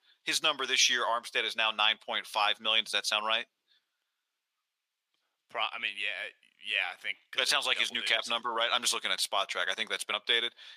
His number this year, Armstead is now nine point five million. Does that sound right? Pro, I mean, yeah, yeah, I think that sounds like his new days. cap number, right? I'm just looking at Spot Track. I think that's been updated.